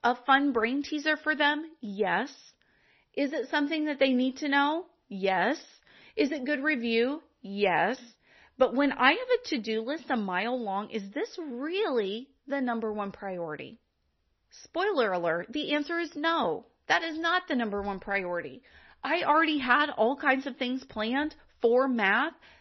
a fun brain teaser for them? Yes. Is it something that they need to know? Yes. Is it good review? Yes. But when I have a to do list a mile long, is this really the number one priority? Spoiler alert the answer is no, that is not the number one priority. I already had all kinds of things planned for math